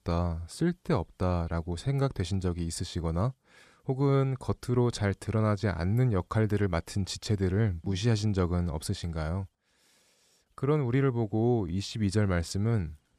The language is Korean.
쓸데 없다라고 생각되신 적이 있으시거나 혹은 겉으로 잘 드러나지 않는 역할들을 맡은 지체들을 무시하신 적은 없으신가요? 그런 우리를 보고 22절 말씀은